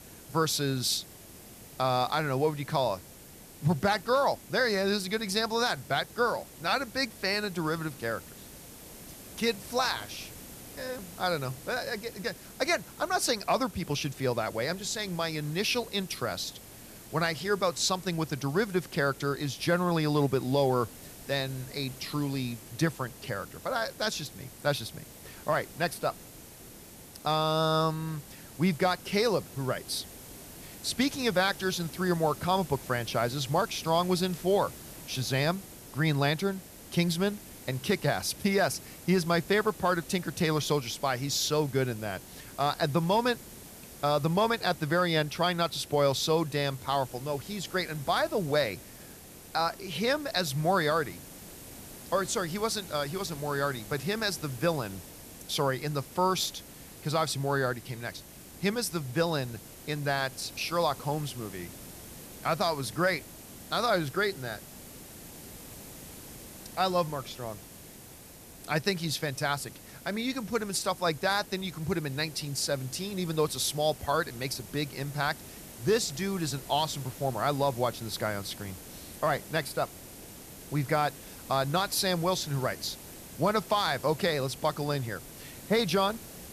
versus uh, I don't know, what would you call it? Or Batgirl. There you go. This is a good example of that. Batgirl. Not a big fan of derivative characters. Kid Flash. Eh, I don't know. But again, again, I'm not saying other people should feel that way. I'm just saying my initial interest when I hear about something with a derivative character is generally a little bit lower than a truly different character. But I, that's just me. That's just me. All right, next up. Um, we've got Caleb who writes Speaking of actors in three or more comic book franchises, Mark Strong was in four Shazam, Green Lantern, Kingsman and kick ass. P.S. He is my favorite part of Tinker Taylor Soldier Spy. He's so good in that. Uh, at the moment, uh the moment at the very end, trying not to spoil, so damn powerful. No, he's great. And by the way, uh him as Moriarty, or sorry, he wasn't uh he wasn't Moriarty, but him as the villain, sorry, in the first, because obviously Moriarty came next. Him as the villain in that Sherlock Holmes movie, I thought it was great. I thought it was great in that. I love Mark Strong. I think he's fantastic. I mean, you can put him in stuff like that. Then you can put him in 1917, even though it's a small part, it makes a big impact. This dude is an awesome performer. I love watching this guy on screen. All right, next up, we've got uh, not Sam Wilson who writes one of five. Okay, let's buckle in here. Hey, John.